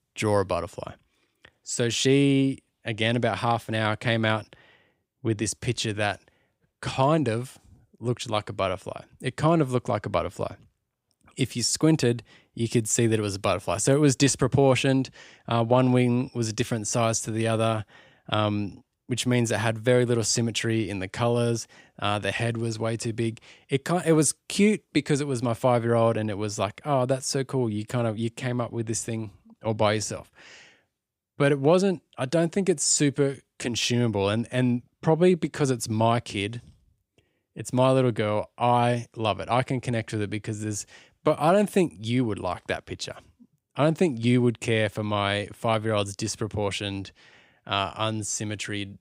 "Draw a butterfly." So she, again, about half an hour, came out with this picture that kind of looked like a butterfly. it kind of looked like a butterfly. if you squinted, you could see that it was a butterfly. so it was disproportioned. Uh, one wing was a different size to the other, um, which means it had very little symmetry in the colors. Uh, the head was way too big. it it was cute because it was my five-year-old and it was like, oh, that's so cool. you kind of, you came up with this thing all by yourself. but it wasn't, i don't think it's super consumable. and and probably because it's my kid. It's my little girl. I love it. I can connect with it because there's, but I don't think you would like that picture. I don't think you would care for my five year old's disproportioned, uh, unsymmetried